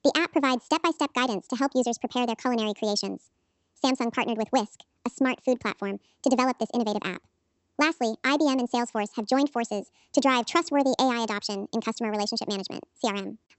the app provides step by step guidance to help users prepare their culinary creations. Samsung partnered with Wisk, a smart food platform, to develop this innovative app. Lastly, IBM and Salesforce have joined forces. To drive trustworthy AI adoption in customer relationship management, CRM,